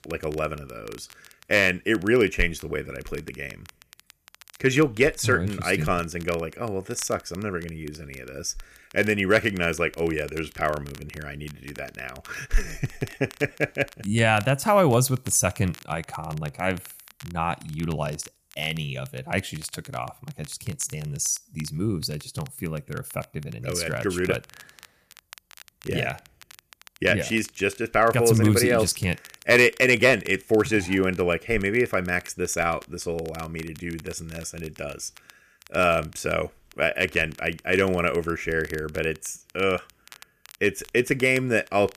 like 11 of those and it really changed the way that i played the game cuz you'll get certain icons and go like oh well this sucks i'm never going to use any of this and then you recognize like oh yeah there's a power move in here i need to do that now yeah that's how i was with the second icon like i've not utilized any of it i actually just took it off I'm like i just can't stand this these moves i just don't feel like they're effective in any oh, stretch Garuda. but yeah. yeah yeah she's just as powerful Got as anybody else just can't and it and again it forces yeah. you into like hey maybe if i max this out this will allow me to do this and this and it does um so again i i don't want to overshare here but it's uh it's it's a game that i'll